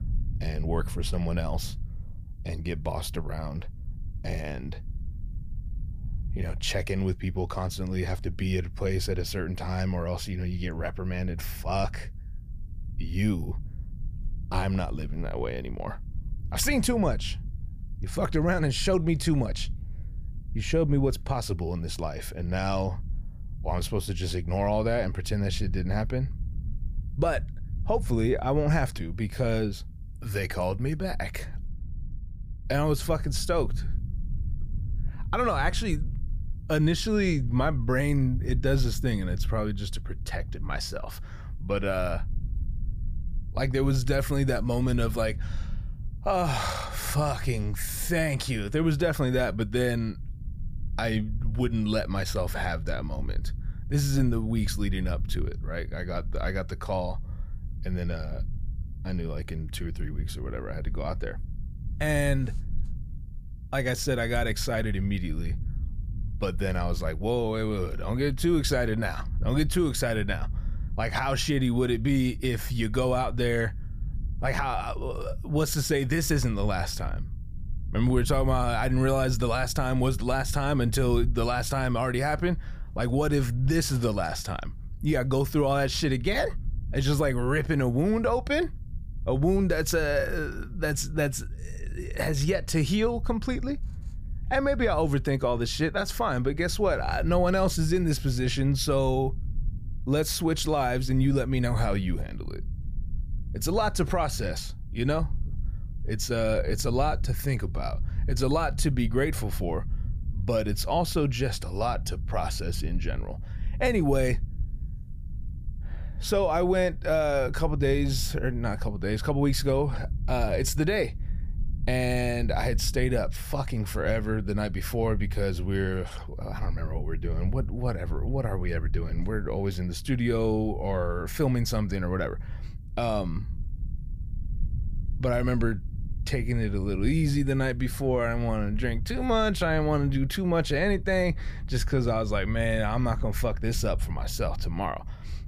and work for someone else and get bossed around and, you know, check in with people constantly, have to be at a place at a certain time or else, you know, you get reprimanded. Fuck you. I'm not living that way anymore. I've seen too much. You fucked around and showed me too much. You showed me what's possible in this life. And now, well, I'm supposed to just ignore all that and pretend that shit didn't happen. But hopefully I won't have to because they called me back and i was fucking stoked i don't know actually initially my brain it does this thing and it's probably just to protect it myself but uh like there was definitely that moment of like oh fucking thank you there was definitely that but then i wouldn't let myself have that moment this is in the weeks leading up to it right i got the, I got the call and then uh i knew like in two or three weeks or whatever i had to go out there and like I said, I got excited immediately. But then I was like, whoa, wait, wait, wait, don't get too excited now. Don't get too excited now. Like, how shitty would it be if you go out there? Like, how, what's to say, this isn't the last time? Remember, we were talking about, I didn't realize the last time was the last time until the last time already happened. Like, what if this is the last time? You got to go through all that shit again. It's just like ripping a wound open a wound that's a uh, that's that's uh, has yet to heal completely and maybe i overthink all this shit that's fine but guess what I, no one else is in this position so let's switch lives and you let me know how you handle it it's a lot to process you know it's a uh, it's a lot to think about it's a lot to be grateful for but it's also just a lot to process in general anyway so i went uh, a couple days or not a couple days a couple weeks ago uh, it's the day and i had stayed up fucking forever the night before because we're i don't remember what we're doing what whatever what are we ever doing we're always in the studio or filming something or whatever um, but i remember taking it a little easy the night before i didn't want to drink too much i didn't want to do too much of anything just because i was like man i'm not gonna fuck this up for myself tomorrow